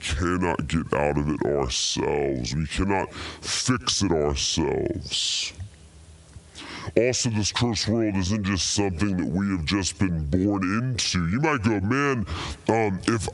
cannot get out of it ourselves, we cannot fix it ourselves also this cursed world isn't just something that we have just been born into you might go man um, if